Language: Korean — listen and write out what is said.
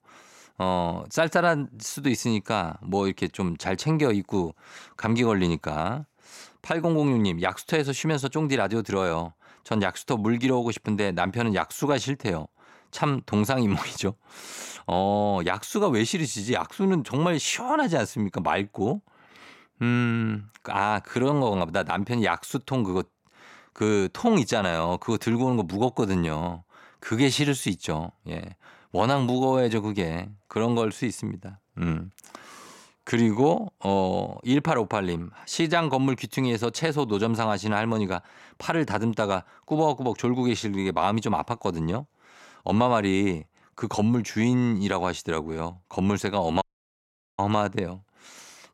어쌀쌀할 수도 있으니까 뭐 이렇게 좀잘 챙겨 입고 감기 걸리니까 8006님 약수터에서 쉬면서 쫑디 라디오 들어요 전 약수터 물기어오고 싶은데 남편은 약수가 싫대요 참 동상이몽이죠 어 약수가 왜 싫으시지 약수는 정말 시원하지 않습니까 맑고 음아 그런 건가 보다 남편 약수통 그거 그통 있잖아요. 그거 들고 오는 거 무겁거든요. 그게 싫을 수 있죠. 예. 워낙 무거워야죠. 그게. 그런 걸수 있습니다. 음. 그리고, 어, 1858님. 시장 건물 귀퉁이에서 채소 노점상 하시는 할머니가 팔을 다듬다가 꾸벅꾸벅 졸고 계시는게 마음이 좀 아팠거든요. 엄마 말이 그 건물 주인이라고 하시더라고요. 건물세가 어마어마하대요.